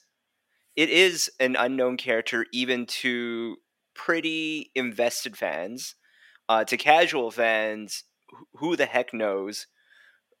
it is an unknown character even to pretty invested fans uh to casual fans wh- who the heck knows